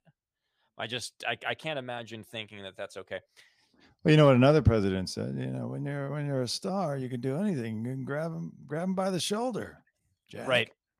I just I, I can't imagine thinking that that's okay. Well, you know what another president said, you know when you're when you're a star, you can do anything. you can grab him grab him by the shoulder. Jack. right.